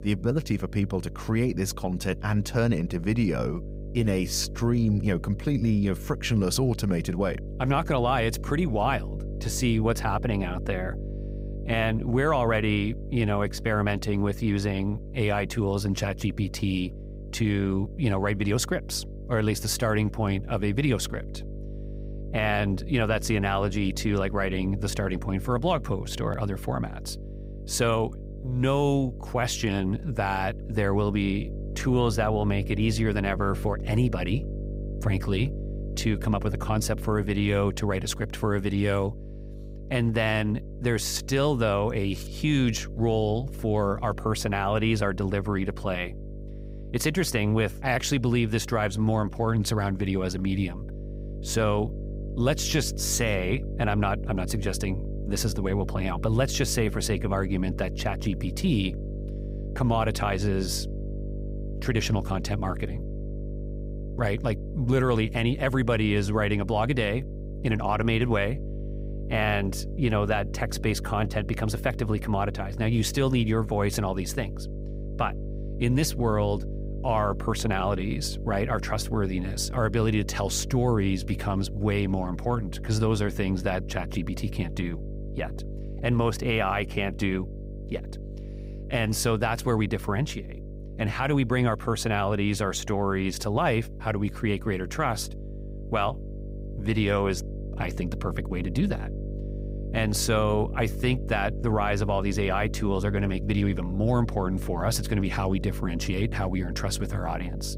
the ability for people to create this content and turn it into video in a stream, you know, completely you know, frictionless automated way. I'm not going to lie, it's pretty wild to see what's happening out there. And we're already, you know, experimenting with using AI tools and ChatGPT to, you know, write video scripts or at least the starting point of a video script. And, you know, that's the analogy to like writing the starting point for a blog post or other formats. So, no question that there will be tools that will make it easier than ever for anybody, frankly, to come up with a concept for a video, to write a script for a video, and then there's still though a huge role for our personalities, our delivery to play. It's interesting with I actually believe this drives more importance around video as a medium. So, let's just say, and I'm not I'm not suggesting this is the way we'll play out, but let's just say for sake of argument that ChatGPT commoditizes traditional content marketing. Right? Like literally any everybody is writing a blog a day in an automated way and, you know, that text-based content becomes effectively commoditized. Now you still need your voice and all these things. But in this world our personalities, right? Our trustworthiness, our ability to tell stories becomes way more important because those are things that ChatGPT can't do yet. And most AI can't do yet. And so that's where we differentiate. And how do we bring our personalities, our stories to life? How do we create greater trust? Well, video is, I think, the perfect way to do that. And so I think that the rise of all these AI tools are going to make video even more important for us. It's going to be how we differentiate, how we are in trust with our audience.